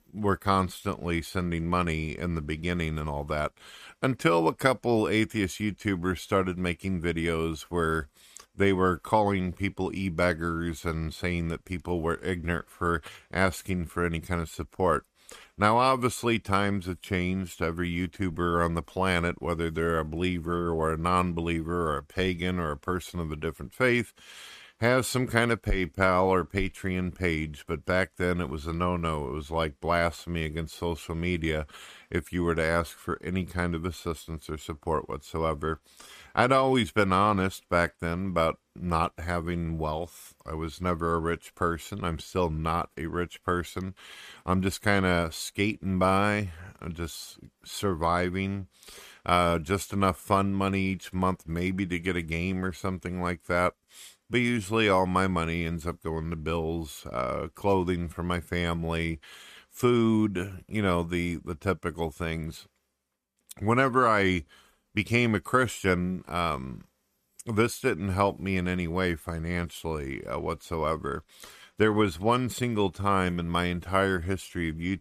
We were constantly sending money in the beginning and all that until a couple atheist YouTubers started making videos where they were calling people e beggars and saying that people were ignorant for asking for any kind of support. Now, obviously, times have changed. Every YouTuber on the planet, whether they're a believer or a non believer or a pagan or a person of a different faith. Have some kind of PayPal or Patreon page, but back then it was a no no. It was like blasphemy against social media if you were to ask for any kind of assistance or support whatsoever. I'd always been honest back then about not having wealth. I was never a rich person. I'm still not a rich person. I'm just kind of skating by, I'm just surviving. Uh, just enough fun money each month, maybe to get a game or something like that. But usually, all my money ends up going to bills, uh, clothing for my family, food, you know, the, the typical things. Whenever I became a Christian, um, this didn't help me in any way financially uh, whatsoever. There was one single time in my entire history of